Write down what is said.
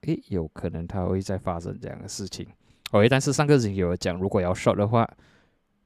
诶，有可能它会再发生这样的事情。OK，但是上个星期有讲，如果要 Short 的话。